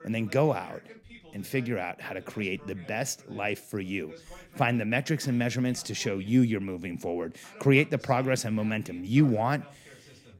and then go out. And figure out how to create the best life for you. Find the metrics and measurements to show you you're moving forward. Create the progress and momentum you want,